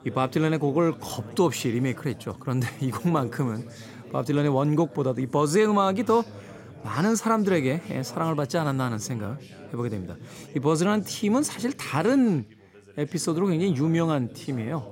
이밥 딜런의 곡을 겁도 없이 리메이크했죠. 그런데 이 곡만큼은 밥 딜런의 원곡보다도 이 버즈의 음악이 더 많은 사람들에게 사랑을 받지 않았나는 하 생각해보게 됩니다. 이 버즈라는 팀은 사실 다른 에피소드로 굉장히 유명한 팀이에요.